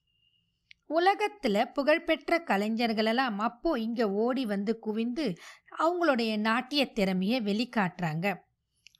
உலகத்தில் புகழ்பெற்ற கலைஞர்களெல்லாம் அப்போ இங்க ஓடி வந்து குவிந்து அவங்களுடைய நாட்டிய திறமையை வெளிக்காட்டுறாங்க